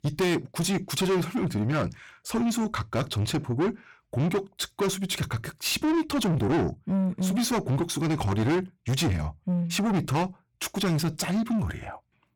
이때 굳이 구체적인 설명 드리면 선수 각각 전체 폭을 공격측과 수비측이 각각 15m 정도로 음, 음. 수비수와 공격수간의 거리를 유지해요. 음. 15m 축구장에서 짧은 거리예요